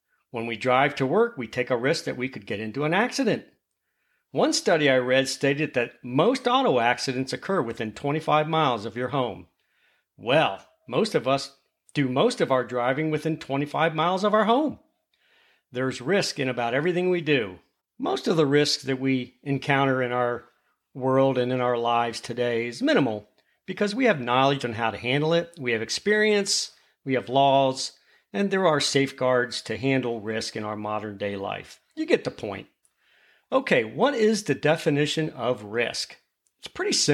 When we drive to work, we take a risk that we could get into an accident. One study I read stated that most auto accidents occur within 25 miles of your home. Well, most of us do most of our driving within 25 miles of our home. There's risk in about everything we do. Most of the risks that we encounter in our world and in our lives today is minimal because we have knowledge on how to handle it, we have experience, we have laws, and there are safeguards to handle risk in our modern day life. You get the point. Okay, what is the definition of risk? It's pretty